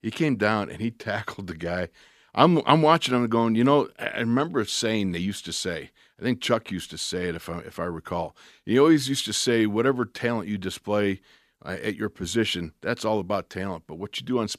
he came down and he tackled the guy i'm, I'm watching him going you know i remember saying they used to say i think chuck used to say it if i, if I recall he always used to say whatever talent you display uh, at your position, that's all about talent. But what you do on